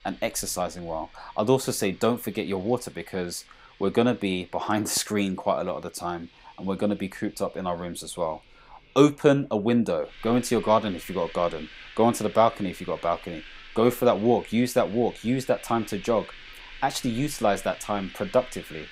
and exercising well. I'd also say don't forget your water because we're going to be behind the screen quite a lot of the time and we're going to be cooped up in our rooms as well. Open a window, go into your garden if you've got a garden, go onto the balcony if you've got a balcony. Go for that walk, use that walk, use that time to jog, actually utilize that time productively.